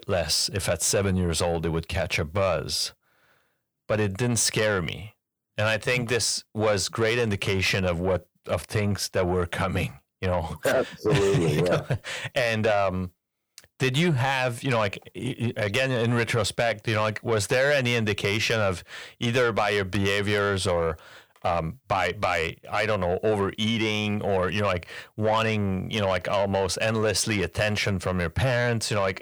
if at seven years old they would catch a buzz but it didn't scare me and i think this was great indication of what of things that were coming you know absolutely yeah and um did you have you know like again in retrospect you know like was there any indication of either by your behaviors or um, by, by i don't know overeating or you know like wanting you know like almost endlessly attention from your parents you know like